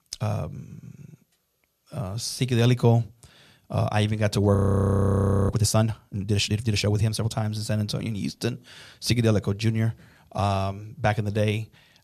um, uh, uh, I even got to work with his son and did a, sh- did a show with him several times in San Antonio and Houston. Cicadelico Jr. Um, back in the day.